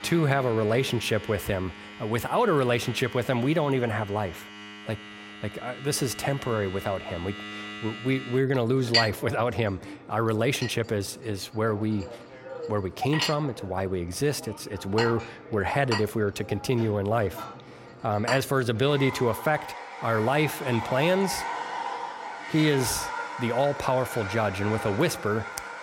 To have a relationship with Him, without a relationship with Him, we don't even have life. Like, like uh, this is temporary without Him. We, we, are going to lose life without Him. Our relationship is is where we, where we came from. It's why we exist. It's it's where we're headed if we we're to continue in life. Um, as for His ability to affect our life and plans, He is the all powerful Judge, and with a whisper,